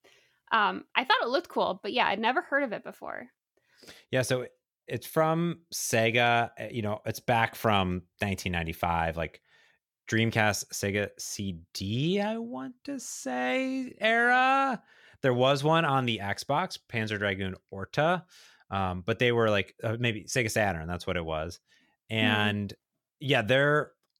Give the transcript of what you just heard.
i thought it looked cool but yeah i'd never heard of it before yeah so it's from sega you know it's back from 1995 like dreamcast sega cd i want to say era there was one on the xbox panzer Dragoon orta um but they were like uh, maybe sega saturn that's what it was and mm-hmm. yeah, they're